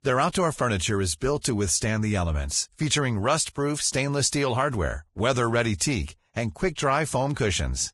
Their outdoor furniture is built to withstand the elements, featuring rust-proof stainless steel hardware, weather-ready teak, and quick-dry foam cushions.